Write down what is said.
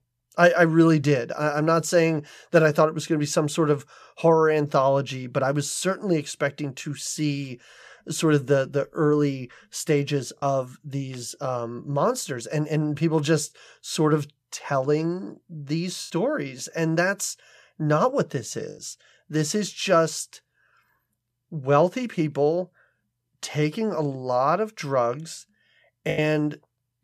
I, I really did I, i'm not saying that i thought it was going to be some sort of horror anthology but i was certainly expecting to see Sort of the, the early stages of these um, monsters and, and people just sort of telling these stories. And that's not what this is. This is just wealthy people taking a lot of drugs and.